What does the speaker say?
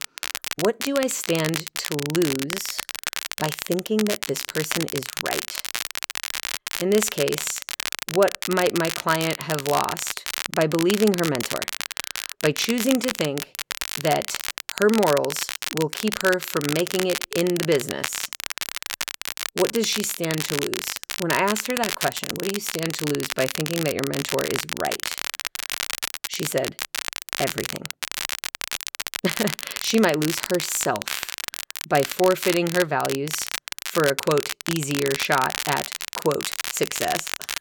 What do I stand to lose by thinking that this person is right? In this case, what might my client have lost by believing her mentor, by choosing to think that her morals will keep her from making it in the business? What does she stand to lose? When I asked her that question, what do you stand to lose by thinking that your mentor is right? She said, everything. she might lose herself by forfeiting her values for a quote, easier shot at quote, success.